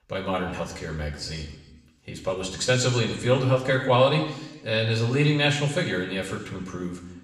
by Modern Healthcare magazine. He's published extensively in the field of healthcare quality and is a leading national figure in the effort to improve